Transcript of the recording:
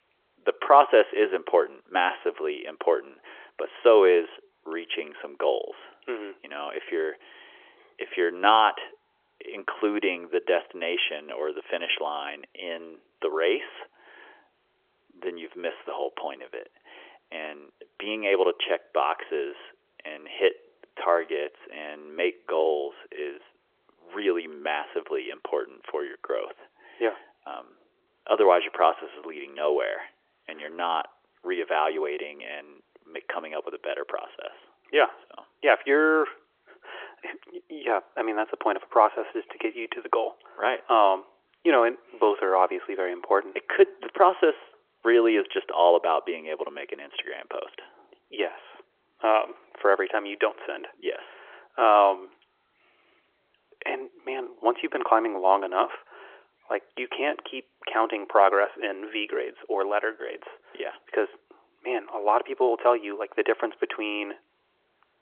the process is important, massively important, but so is Reaching some goals, mm-hmm. you know, if you're if you're not including the destination or the finish line in the race, then you've missed the whole point of it. And being able to check boxes and hit targets and make goals is really massively important for your growth. Yeah. Um, otherwise, your process is leading nowhere, and you're not reevaluating and. Coming up with a better process, yeah, so yeah, if you're, yeah, I mean that's the point of a process is to get you to the goal, right? Um, you know, and both are obviously very important. It could the process really is just all about being able to make an Instagram post, yes. Um, for every time you don't send, yes. Um, and man, once you've been climbing long enough, like you can't keep counting progress in V grades or letter grades, yeah, because. Man, a lot of people will tell you like the difference between,